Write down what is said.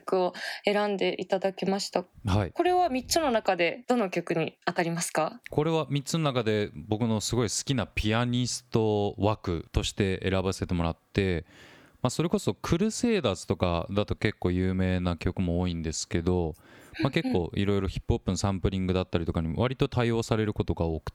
をこれは3つの中でどの曲に当たりますかこれは3つの中で僕のすごい好きなピアニスト枠として選ばせてもらって、まあ、それこそ「クルセーダスとかだと結構有名な曲も多いんですけど、まあ、結構いろいろヒップホップのサンプリングだったりとかにも割と対応されることが多く